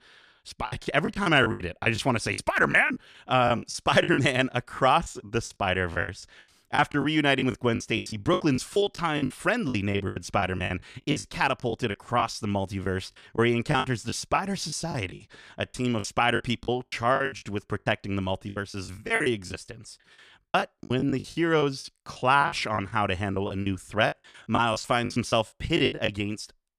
Sp- Every time I read it, I just want to say Spider Man, um, Spider Man across the Spider Verse. After reuniting with Gwen Stacy, Brooklyn's full time friendly neighborhood Spider Man is catapulted across the multiverse where he encounters the Spider Society, a team of spider people charged with protecting the multiverse's very existence. But when the heroes clash on how to handle a new threat, Miles finds himself pitted against